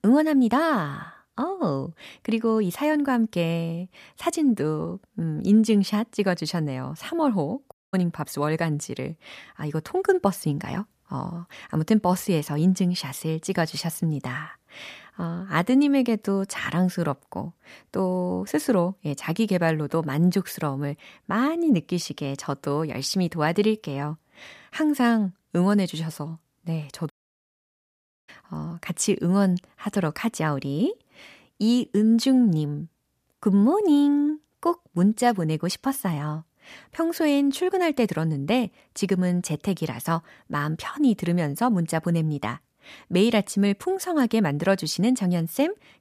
응원합니다. 어. 그리고 이 사연과 함께 사진도, 음, 인증샷 찍어주셨네요. 3월호 굿모닝 팝스 월간지를. 아, 이거 통근버스인가요? 어, 아무튼 버스에서 인증샷을 찍어주셨습니다. 어, 아드님에게도 자랑스럽고, 또 스스로 예, 자기 개발로도 만족스러움을 많이 느끼시게 저도 열심히 도와드릴게요. 항상 응원해주셔서, 네, 저도 어, 같이 응원하도록 하죠, 우리. 이은중님, 굿모닝. 꼭 문자 보내고 싶었어요. 평소엔 출근할 때 들었는데, 지금은 재택이라서 마음 편히 들으면서 문자 보냅니다. 매일 아침을 풍성하게 만들어주시는 정현쌤,